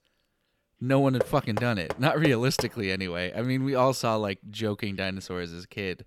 no one had fucking done it not realistically anyway i mean we all saw like joking dinosaurs as a kid